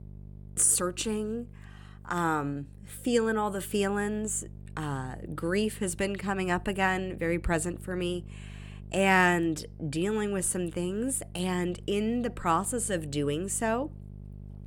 searching, um, feeling all the feelings. Uh, grief has been coming up again, very present for me, and dealing with some things. And in the process of doing so,